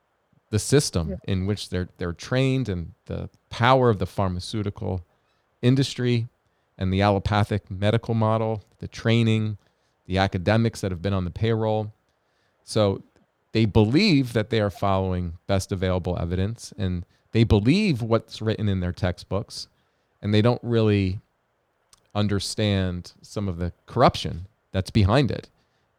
the system yeah. in which they're, they're trained and the power of the pharmaceutical industry and the allopathic medical model, the training, the academics that have been on the payroll. so they believe that they are following best available evidence and they believe what's written in their textbooks. And they don't really understand some of the corruption that's behind it.